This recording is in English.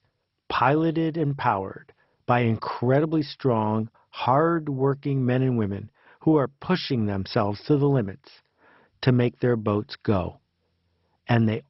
piloted and powered by incredibly strong, hard-working men and women who are pushing themselves to the limits to make their boats go, and they